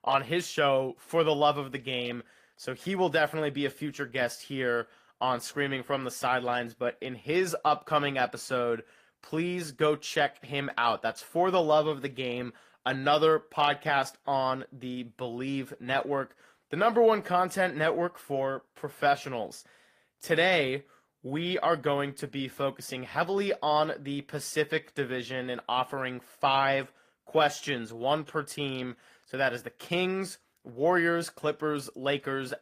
On his show, For the Love of the Game. So he will definitely be a future guest here on Screaming from the Sidelines. But in his upcoming episode, please go check him out. That's For the Love of the Game, another podcast on the Believe Network, the number one content network for professionals. Today, we are going to be focusing heavily on the Pacific division and offering five questions one per team so that is the Kings, Warriors, Clippers, Lakers